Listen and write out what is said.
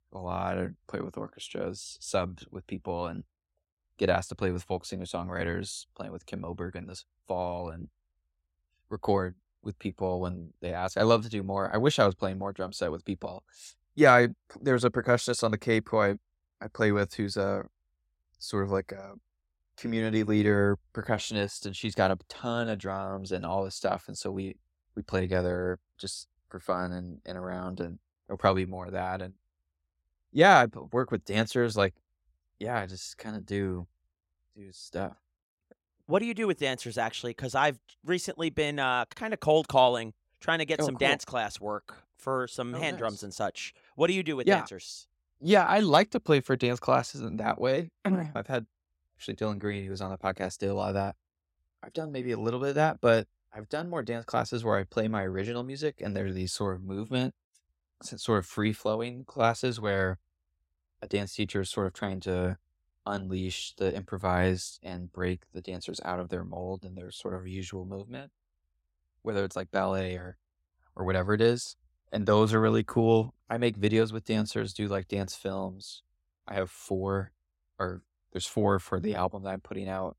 a lot. I play with orchestras, subs with people, and get asked to play with folk singer-songwriters playing with kim Oberg in this fall and record with people when they ask i love to do more i wish i was playing more drum set with people yeah i there's a percussionist on the cape who i, I play with who's a sort of like a community leader percussionist and she's got a ton of drums and all this stuff and so we we play together just for fun and, and around and there'll probably be more of that and yeah i work with dancers like yeah, I just kind of do do stuff. What do you do with dancers, actually? Because I've recently been uh, kind of cold calling, trying to get oh, some cool. dance class work for some oh, hand nice. drums and such. What do you do with yeah. dancers? Yeah, I like to play for dance classes in that way. I've had actually Dylan Green, who was on the podcast, do a lot of that. I've done maybe a little bit of that, but I've done more dance classes where I play my original music, and there's these sort of movement, sort of free flowing classes where. A dance teacher is sort of trying to unleash the improvised and break the dancers out of their mold and their sort of usual movement, whether it's like ballet or, or whatever it is. And those are really cool. I make videos with dancers, do like dance films. I have four, or there's four for the album that I'm putting out